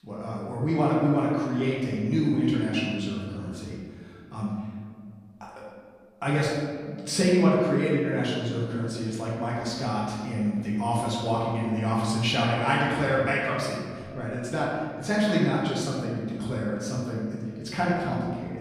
uh, or we want to, We want to create a new international reserve currency." Um, i guess saying you want to create an international reserve currency is like michael scott in the office walking into the office and shouting i declare bankruptcy right it's not it's actually not just something you declare it's something it's, it's kind of